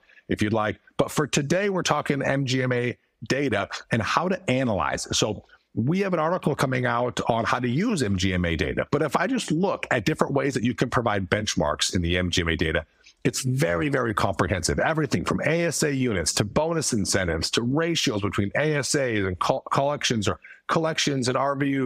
if you'd like. But for today, we're talking MGMA data and how to analyze it. So we have an article coming out on how to use MGMA data. But if I just look at different ways that you can provide benchmarks in the MGMA data, it's very very comprehensive. Everything from ASA units to bonus incentives to ratios between ASAs and col- collections or collections and